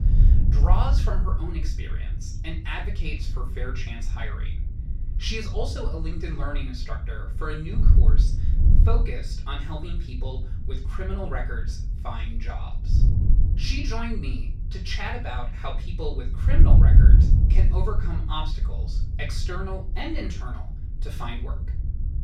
draws from her own experience and advocates for fair chance hiring. She is also a LinkedIn Learning instructor for a new course focused on helping people with criminal records find jobs. She joined me to chat about how people with criminal records can overcome obstacles, external and internal, to find work.